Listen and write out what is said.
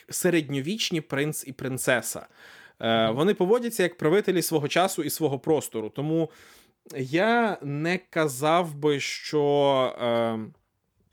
середньовічні принц і принцеса. Вони поводяться як правителі свого часу і свого простору. Тому я не казав би, що.